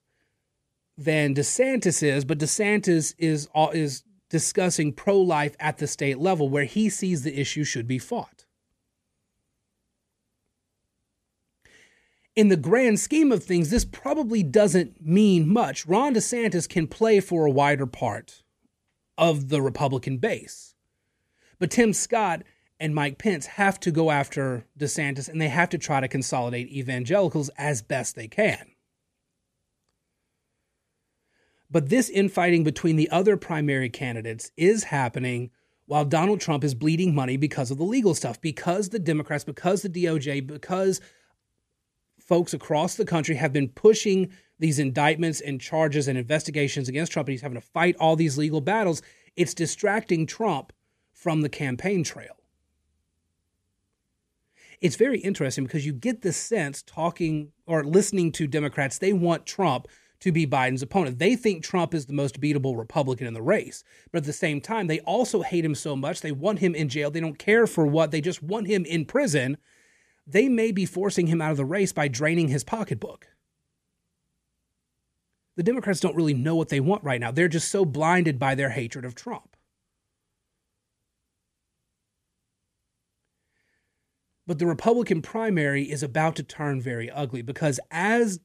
Than DeSantis is, but DeSantis is, is discussing pro life at the state level where he sees the issue should be fought. In the grand scheme of things, this probably doesn't mean much. Ron DeSantis can play for a wider part of the Republican base, but Tim Scott and Mike Pence have to go after DeSantis and they have to try to consolidate evangelicals as best they can. But this infighting between the other primary candidates is happening while Donald Trump is bleeding money because of the legal stuff. Because the Democrats, because the DOJ, because folks across the country have been pushing these indictments and charges and investigations against Trump, and he's having to fight all these legal battles, it's distracting Trump from the campaign trail. It's very interesting because you get the sense talking or listening to Democrats, they want Trump. To be Biden's opponent. They think Trump is the most beatable Republican in the race. But at the same time, they also hate him so much. They want him in jail. They don't care for what. They just want him in prison. They may be forcing him out of the race by draining his pocketbook. The Democrats don't really know what they want right now, they're just so blinded by their hatred of Trump. But the Republican primary is about to turn very ugly because as